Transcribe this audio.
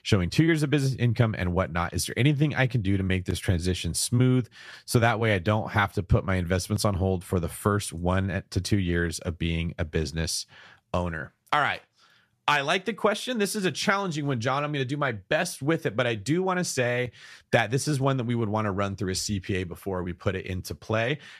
showing two years of business income and whatnot. Is there anything I can do to make this transition smooth so that way I don't have to put my investments on hold for the first one to two years of being a business owner? All right. I like the question. This is a challenging one, John. I'm going to do my best with it, but I do want to say that this is one that we would want to run through a CPA before we put it into play.